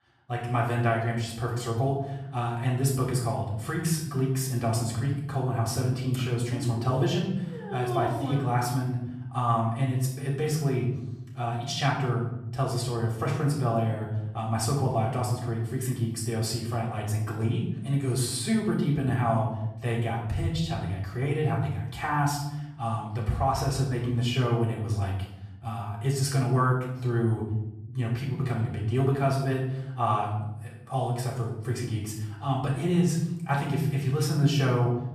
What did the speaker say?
Like my Venn diagram which is just perfect circle. Uh, and this book is called Freaks, Gleeks, and Dawson's Creek: Colon House Seventeen Shows transform Television. Uh, it's by Thea Glassman. Um, and it's it basically. Uh, each chapter tells the story of Fresh Prince of Bel Air, uh, my so-called life, Dawson's Creek, Freaks and Geeks, The OC, Friday Night Lights, and Glee, and it goes super deep into how they got pitched, how they got created, how they got cast, um, the process of making the show, when it was like, uh, is this going to work? Through, you know, people becoming a big deal because of it, uh, all except for Freaks and Geeks. Um, but it is, I think, if if you listen to the show.